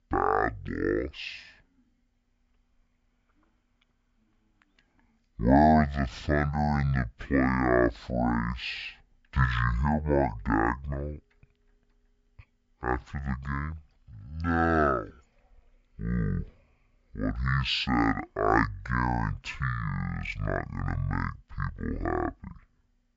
bad loss where are the thunder in the playoff race did you hear mark dagnall after the game no Ooh, what he said! I guarantee you is not going to make people happy.